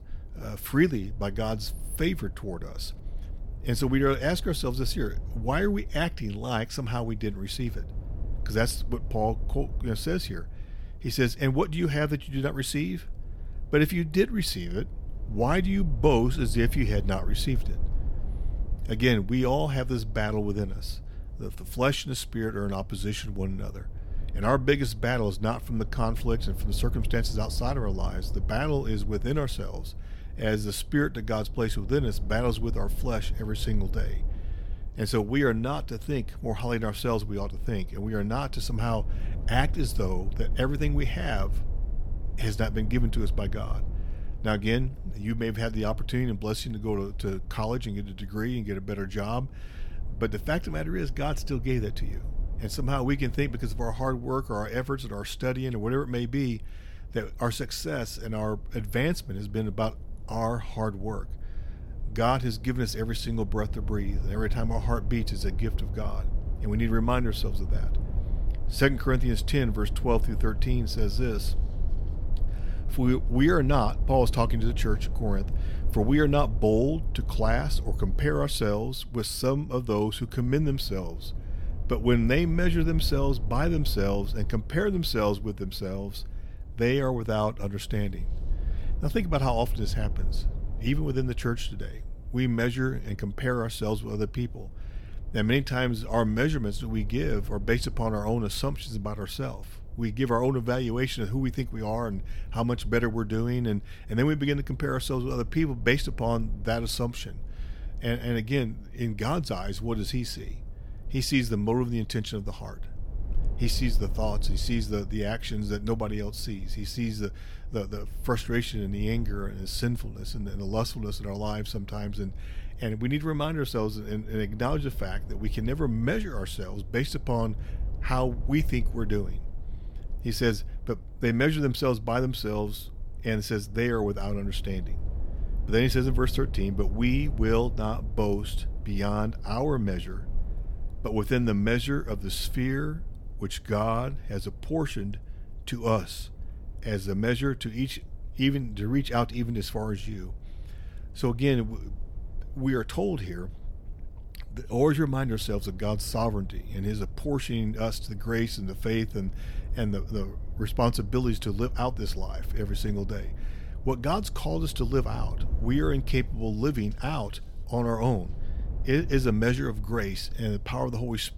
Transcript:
uh, freely by God's favor toward us. And so we ask ourselves this year why are we acting like somehow we didn't receive it? Because that's what Paul says here. He says, And what do you have that you do not receive? But if you did receive it, why do you boast as if you had not received it? Again, we all have this battle within us that the flesh and the spirit are in opposition to one another. And our biggest battle is not from the conflicts and from the circumstances outside of our lives. The battle is within ourselves as the spirit that God's placed within us battles with our flesh every single day. And so we are not to think more highly of ourselves we ought to think. And we are not to somehow act as though that everything we have has not been given to us by god now again you may have had the opportunity and blessing to go to, to college and get a degree and get a better job but the fact of the matter is god still gave that to you and somehow we can think because of our hard work or our efforts or our studying or whatever it may be that our success and our advancement has been about our hard work god has given us every single breath to breathe and every time our heart beats is a gift of god and we need to remind ourselves of that second corinthians ten verse twelve through thirteen says this for we are not, Paul is talking to the church at Corinth, for we are not bold to class or compare ourselves with some of those who commend themselves. But when they measure themselves by themselves and compare themselves with themselves, they are without understanding. Now, think about how often this happens, even within the church today. We measure and compare ourselves with other people. And many times our measurements that we give are based upon our own assumptions about ourselves. We give our own evaluation of who we think we are and how much better we're doing and, and then we begin to compare ourselves with other people based upon that assumption. And and again, in God's eyes, what does he see? He sees the motive and the intention of the heart. He sees the thoughts, he sees the the actions that nobody else sees. He sees the the the frustration and the anger and the sinfulness and the the lustfulness in our lives sometimes, and and we need to remind ourselves and and acknowledge the fact that we can never measure ourselves based upon how we think we're doing. He says, but they measure themselves by themselves, and says they are without understanding. But then he says in verse thirteen, but we will not boast beyond our measure, but within the measure of the sphere. Which God has apportioned to us as a measure to each even to reach out to even as far as you. So again, we are told here that always remind ourselves of God's sovereignty and his apportioning us to the grace and the faith and, and the, the responsibilities to live out this life every single day. What God's called us to live out, we are incapable of living out on our own. It is a measure of grace and the power of the Holy